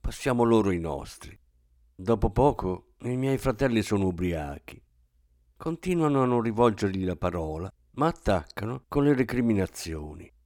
passiamo loro i nostri. Dopo poco i miei fratelli sono ubriachi. Continuano a non rivolgergli la parola ma attaccano con le recriminazioni,